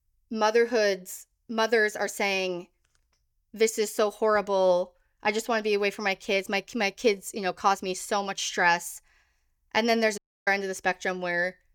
motherhoods, mothers are saying, This is so horrible. I just want to be away from my kids. My, my kids, you know, cause me so much stress. And then there's this other end of the spectrum where